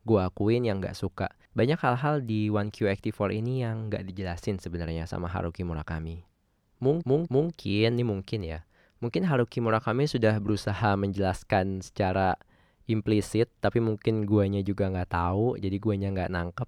gue akuin yang gak suka Banyak hal-hal di 1Q84 ini yang gak dijelasin sebenarnya sama Haruki Murakami Mungkin, ini mungkin ya Mungkin Haruki Murakami sudah berusaha menjelaskan secara implisit tapi mungkin guanya juga nggak tahu jadi guanya nggak